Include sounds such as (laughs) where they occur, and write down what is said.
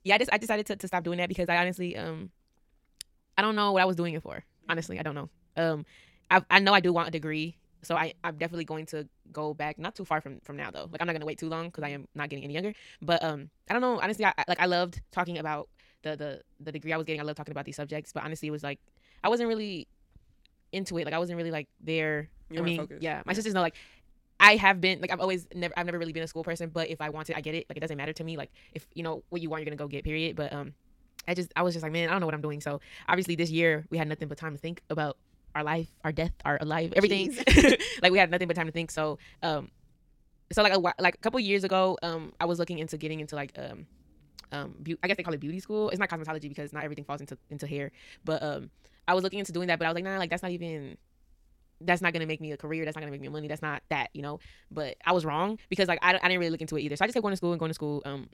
Yeah. I just I decided to to stop doing that because I honestly um I don't know what I was doing it for. Mm-hmm. Honestly, I don't know. Um. I I know I do want a degree, so I I'm definitely going to go back not too far from from now though like i'm not gonna wait too long because i am not getting any younger but um i don't know honestly I, I like i loved talking about the the the degree i was getting i love talking about these subjects but honestly it was like i wasn't really into it like i wasn't really like there you i weren't mean focused. yeah my yeah. sisters know like I have been, like, I've always never, I've never really been a school person, but if I want it, I get it. Like, it doesn't matter to me. Like, if you know what you want, you're going to go get, period. But, um, I just, I was just like, man, I don't know what I'm doing. So, obviously, this year we had nothing but time to think about our life, our death, our alive, everything. (laughs) like, we had nothing but time to think. So, um, so like a, like a couple of years ago um I was looking into getting into like um um be- I guess they call it beauty school. It's not cosmetology because not everything falls into into hair. But um I was looking into doing that but I was like, "Nah, like that's not even that's not going to make me a career. That's not going to make me a money. That's not that, you know?" But I was wrong because, like, I don't—I didn't really look into it either. So I just kept going to school and going to school. Um,